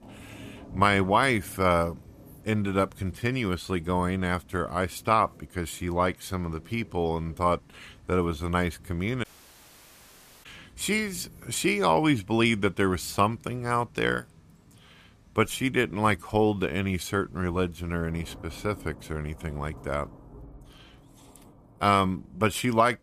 my wife uh, ended up continuously going after i stopped because she liked some of the people and thought that it was a nice community she's she always believed that there was something out there but she didn't like hold to any certain religion or any specifics or anything like that um but she